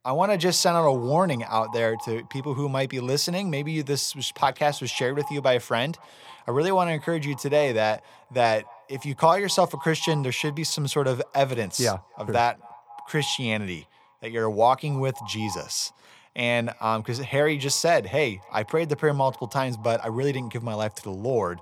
i want to just send out a warning out there to people who might be listening maybe this podcast was shared with you by a friend i really want to encourage you today that that if you call yourself a christian there should be some sort of evidence yeah, of true. that christianity that you're walking with jesus and because um, harry just said hey i prayed the prayer multiple times but i really didn't give my life to the lord